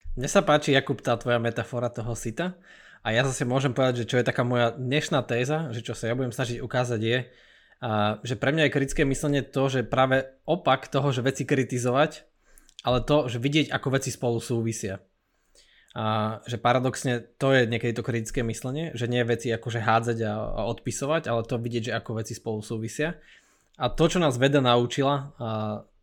Mne sa páči, Jakub, tá tvoja metafora toho sita. A ja zase môžem povedať, že čo je taká moja dnešná téza, že čo sa ja budem snažiť ukázať je, a že pre mňa je kritické myslenie to, že práve opak toho, že veci kritizovať, ale to, že vidieť, ako veci spolu súvisia. A že paradoxne to je niekedy to kritické myslenie, že nie je veci akože hádzať a odpisovať, ale to vidieť, že ako veci spolu súvisia. A to, čo nás veda naučila, a